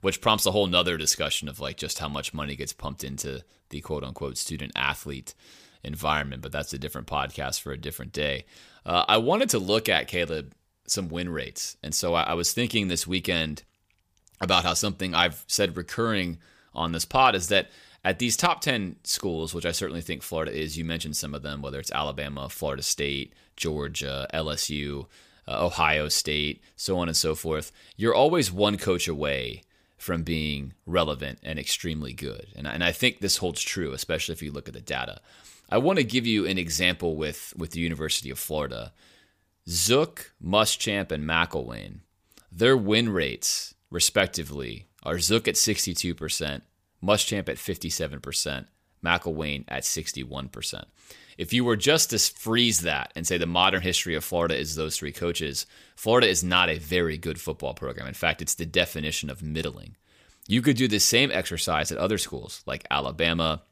which prompts a whole nother discussion of like just how much money gets pumped into the "quote unquote" student athlete environment. But that's a different podcast for a different day. Uh, I wanted to look at Caleb some win rates, and so I, I was thinking this weekend about how something I've said recurring on this pod is that at these top ten schools, which I certainly think Florida is, you mentioned some of them, whether it's Alabama, Florida State. Georgia, LSU, uh, Ohio State, so on and so forth, you're always one coach away from being relevant and extremely good. And, and I think this holds true, especially if you look at the data. I want to give you an example with, with the University of Florida. Zook, Muschamp, and McIlwain, their win rates, respectively, are Zook at 62%, Muschamp at 57%, McIlwain at 61%. If you were just to freeze that and say the modern history of Florida is those three coaches, Florida is not a very good football program. In fact, it's the definition of middling. You could do the same exercise at other schools like Alabama,